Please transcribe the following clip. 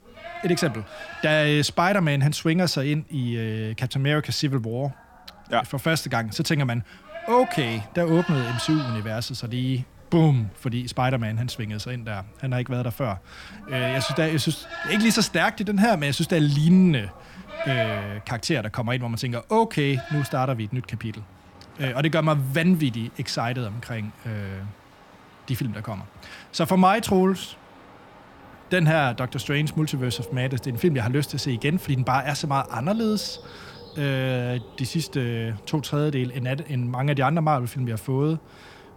Et eksempel. Da Spider-Man svinger sig ind i øh, Captain America Civil War ja. for første gang, så tænker man, okay, der åbnede MCU-universet så lige. Boom. Fordi Spider-Man svingede sig ind der. Han har ikke været der før. Øh, jeg synes, det er ikke lige så stærkt i den her, men jeg synes, det er lignende øh, karakterer, der kommer ind, hvor man tænker, okay, nu starter vi et nyt kapitel. Øh, og det gør mig vanvittigt excited omkring øh, de film, der kommer. Så for mig, Troels... Den her Dr. Strange Multiverse of Madness, det er en film, jeg har lyst til at se igen, fordi den bare er så meget anderledes, øh, de sidste to tredjedel, end, at, end mange af de andre Marvel-film, vi har fået,